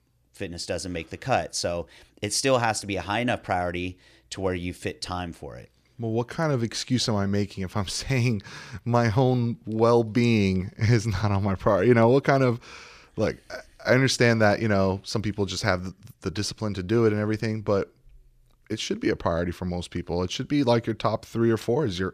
fitness doesn't make the cut. So it still has to be a high enough priority to where you fit time for it. Well, what kind of excuse am I making if I'm saying my own well being is not on my priority? You know, what kind of like, I understand that, you know, some people just have the discipline to do it and everything, but. It should be a priority for most people. It should be like your top three or four is your